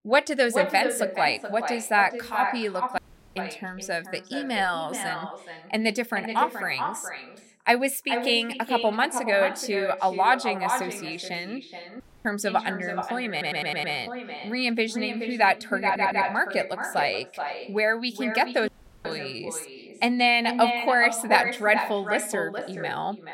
What do those events look like? What does that copy look like in terms of the emails and, and the different offerings? I was speaking a couple months ago to a lodging association terms of underemployment reenvisioning who that target market looks like, where we can get those employees, And then, of course, that dreadful listserv email.